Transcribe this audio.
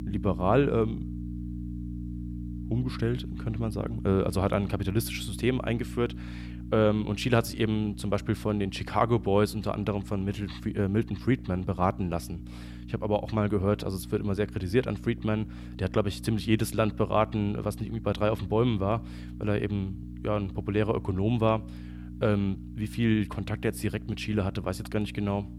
liberal ähm, umgestellt, könnte man sagen. Äh, also hat ein kapitalistisches System eingeführt. Ähm, und Chile hat sich eben zum Beispiel von den Chicago Boys, unter anderem von Milton Friedman, beraten lassen. Ich habe aber auch mal gehört, also es wird immer sehr kritisiert an Friedman. Der hat, glaube ich, ziemlich jedes Land beraten, was nicht bei drei auf den Bäumen war, weil er eben ja, ein populärer Ökonom war. Ähm, wie viel Kontakt er jetzt direkt mit Chile hatte, weiß ich jetzt gar nicht genau. Ähm,